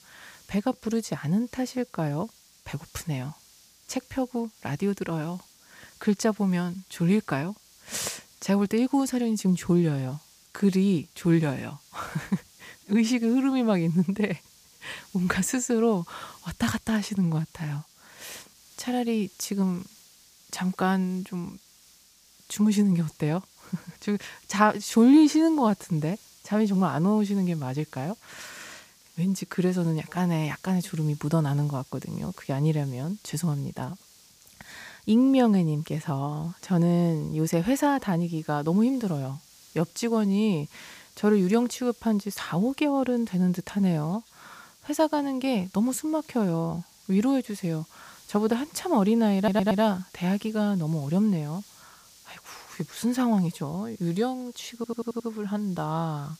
배가 부르지 않은 탓일까요? 배고프네요. 책 펴고 라디오 들어요. 글자 보면 졸릴까요? 제가 볼때1946님 지금 졸려요. 글이 졸려요. 의식의 흐름이 막 있는데 뭔가 스스로 왔다 갔다 하시는 것 같아요. 차라리 지금 잠깐 좀 주무시는 게 어때요? 자, 졸리시는 것 같은데? 잠이 정말 안 오시는 게 맞을까요? 왠지 그래서는 약간의, 약간의 주름이 묻어나는 것 같거든요. 그게 아니라면 죄송합니다. 익명혜님께서 저는 요새 회사 다니기가 너무 힘들어요. 옆 직원이 저를 유령 취급한 지 4, 5개월은 되는 듯 하네요. 회사 가는 게 너무 숨 막혀요. 위로해주세요. 저보다 한참 어린아이라 대하기가 너무 어렵네요. 아이고, 이게 무슨 상황이죠? 유령 취급을 한다.